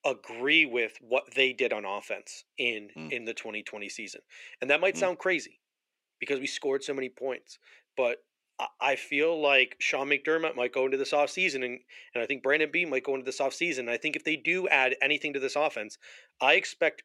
agree with what they did on offense in mm. in the 2020 season, and that might mm. sound crazy, because we scored so many points, but i feel like sean mcdermott might go into this off-season and, and i think brandon B might go into this off-season i think if they do add anything to this offense i expect